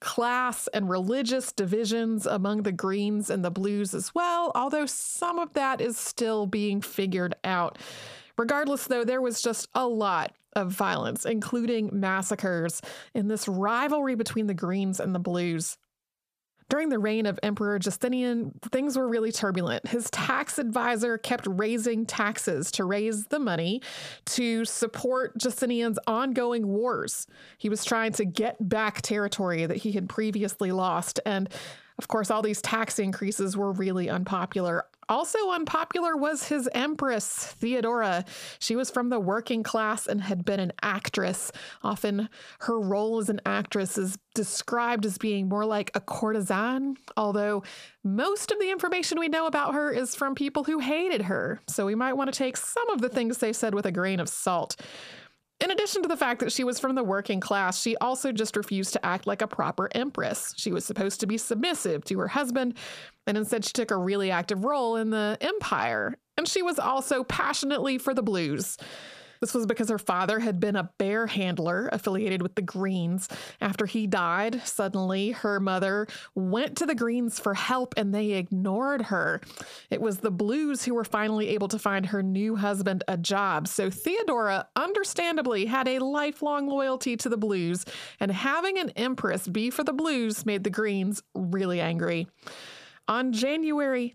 Class and religious divisions among the Greens and the Blues, as well, although some of that is still being figured out. Regardless, though, there was just a lot of violence, including massacres, in this rivalry between the Greens and the Blues. During the reign of Emperor Justinian, things were really turbulent. His tax advisor kept raising taxes to raise the money to support Justinian's ongoing wars. He was trying to get back territory that he had previously lost. And of course, all these tax increases were really unpopular. Also, unpopular was his empress, Theodora. She was from the working class and had been an actress. Often, her role as an actress is described as being more like a courtesan, although most of the information we know about her is from people who hated her. So, we might want to take some of the things they said with a grain of salt. In addition to the fact that she was from the working class, she also just refused to act like a proper empress. She was supposed to be submissive to her husband. And instead, she took a really active role in the empire. And she was also passionately for the blues. This was because her father had been a bear handler affiliated with the Greens. After he died, suddenly her mother went to the Greens for help and they ignored her. It was the Blues who were finally able to find her new husband a job. So Theodora understandably had a lifelong loyalty to the Blues. And having an Empress be for the Blues made the Greens really angry. On January